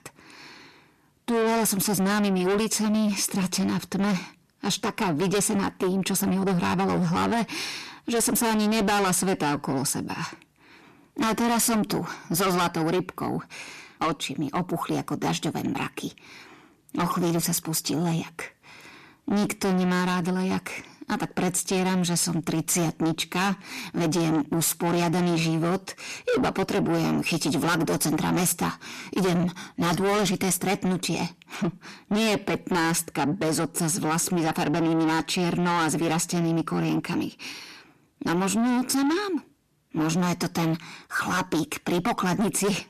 Túlala som sa známymi ulicami, stratená v tme, až taká vydesená tým, čo sa mi odohrávalo v hlave, že som sa ani nebála sveta okolo seba. A teraz som tu, so zlatou rybkou. Oči mi opuchli ako dažďové mraky. O chvíľu sa spustil lejak. Nikto nemá rád lejak, a tak predstieram, že som triciatnička, vediem usporiadaný život, iba potrebujem chytiť vlak do centra mesta, idem na dôležité stretnutie. Nie je petnástka bez otca s vlasmi zafarbenými na čierno a s vyrastenými korienkami. No možno otca mám. Možno je to ten chlapík pri pokladnici,